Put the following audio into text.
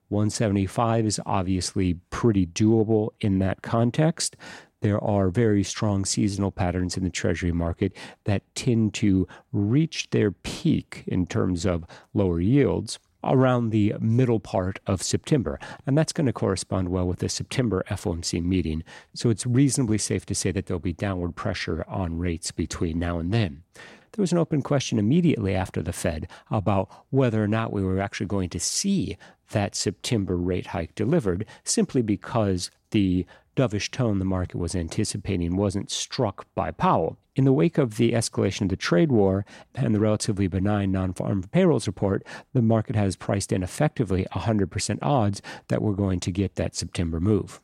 is obviously pretty doable in that context. There are very strong seasonal patterns in the Treasury market that tend to reach their peak in terms of lower yields around the middle part of September. And that's going to correspond well with the September FOMC meeting. So it's reasonably safe to say that there'll be downward pressure on rates between now and then. There was an open question immediately after the Fed about whether or not we were actually going to see that September rate hike delivered simply because the dovish tone the market was anticipating wasn't struck by powell in the wake of the escalation of the trade war and the relatively benign non-farm payrolls report the market has priced in effectively 100% odds that we're going to get that september move